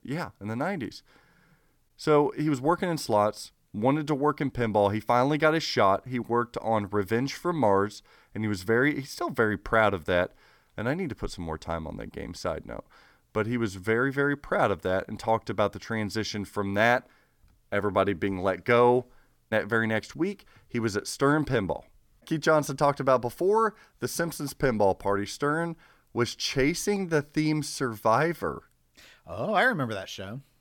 yeah in the 90s so he was working in slots wanted to work in pinball he finally got his shot he worked on revenge for mars and he was very he's still very proud of that and i need to put some more time on that game side note but he was very, very proud of that and talked about the transition from that, everybody being let go. That very next week, he was at Stern Pinball. Keith Johnson talked about before the Simpsons Pinball Party. Stern was chasing the theme Survivor. Oh, I remember that show.